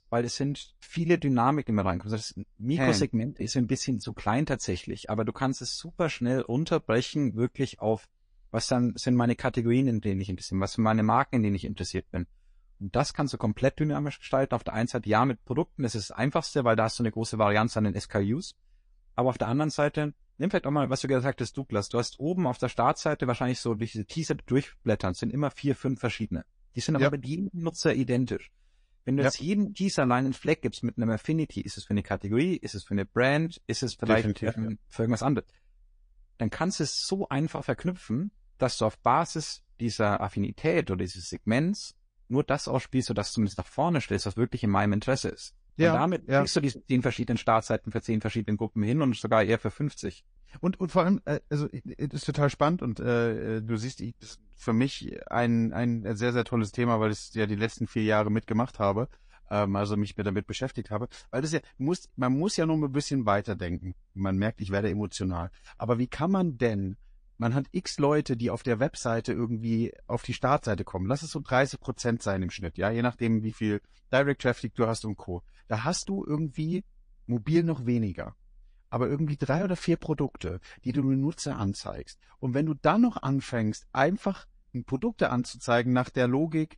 weil es sind viele Dynamiken, die man reinkommt. Das Mikrosegment hey. ist ein bisschen zu klein tatsächlich, aber du kannst es super schnell unterbrechen wirklich auf, was dann sind meine Kategorien, in denen ich interessiert bin, was sind meine Marken, in denen ich interessiert bin. Und das kannst du komplett dynamisch gestalten. Auf der einen Seite ja mit Produkten, das ist das Einfachste, weil da hast du eine große Varianz an den SKUs. Aber auf der anderen Seite, nimm vielleicht auch mal, was du gerade gesagt hast, Douglas, du hast oben auf der Startseite wahrscheinlich so durch diese Teaser durchblättern, sind immer vier, fünf verschiedene die sind aber ja. mit jedem Nutzer identisch. Wenn du ja. jetzt jedem dieser Line einen Fleck gibst mit einem Affinity, ist es für eine Kategorie, ist es für eine Brand, ist es vielleicht ja. für irgendwas anderes. Dann kannst du es so einfach verknüpfen, dass du auf Basis dieser Affinität oder dieses Segments nur das ausspielst, sodass du das zumindest nach vorne stellst, was wirklich in meinem Interesse ist. Und ja, damit kriegst ja. du die zehn verschiedenen Startseiten für zehn verschiedene Gruppen hin und sogar eher für 50. Und vor und, allem, also es ist total spannend. Und äh, du siehst, das ist für mich ein, ein sehr, sehr tolles Thema, weil ich es ja die letzten vier Jahre mitgemacht habe, ähm, also mich mir damit beschäftigt habe. Weil das ja man muss man muss ja nur ein bisschen weiterdenken. Man merkt, ich werde emotional. Aber wie kann man denn? Man hat X Leute, die auf der Webseite irgendwie auf die Startseite kommen, lass es so 30% sein im Schnitt, ja, je nachdem, wie viel Direct-Traffic du hast und Co. Da hast du irgendwie mobil noch weniger. Aber irgendwie drei oder vier Produkte, die du dem Nutzer anzeigst. Und wenn du dann noch anfängst, einfach Produkte anzuzeigen, nach der Logik